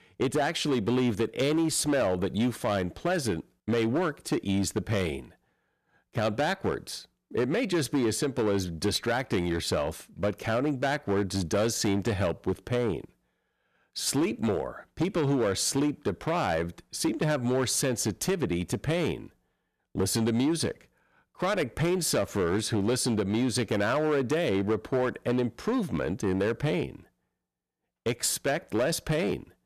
It's actually believed that any smell that you find pleasant may work to ease the pain. Count backwards. It may just be as simple as distracting yourself, but counting backwards does seem to help with pain. Sleep more. People who are sleep deprived seem to have more sensitivity to pain. Listen to music. Chronic pain sufferers who listen to music an hour a day report an improvement in their pain. Expect less pain.